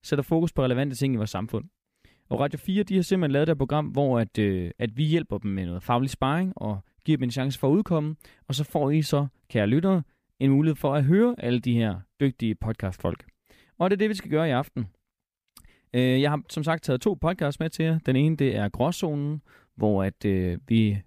sætter fokus på relevante ting i vores samfund. Og Radio 4, de har simpelthen lavet et program, hvor at, øh, at vi hjælper dem med noget faglig sparring og giver dem en chance for at udkomme, og så får I så, kære lyttere, en mulighed for at høre alle de her dygtige podcastfolk. Og det er det, vi skal gøre i aften. Øh, jeg har som sagt taget to podcasts med til jer. Den ene, det er Gråzonen hvor at, øh, vi,